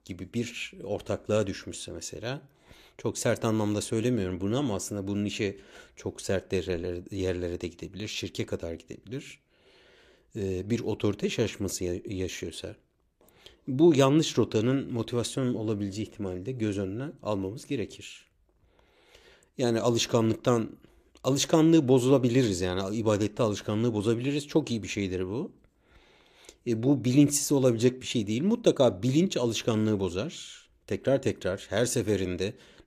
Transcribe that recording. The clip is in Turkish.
gibi bir ortaklığa düşmüşse mesela çok sert anlamda söylemiyorum bunu ama aslında bunun işi çok sert yerlere, yerlere de gidebilir. Şirke kadar gidebilir. Bir otorite şaşması yaşıyorsa bu yanlış rotanın motivasyon olabileceği ihtimali de göz önüne almamız gerekir. Yani alışkanlıktan alışkanlığı bozulabiliriz. Yani ibadette alışkanlığı bozabiliriz. Çok iyi bir şeydir bu. E ...bu bilinçsiz olabilecek bir şey değil... ...mutlaka bilinç alışkanlığı bozar... ...tekrar tekrar her seferinde...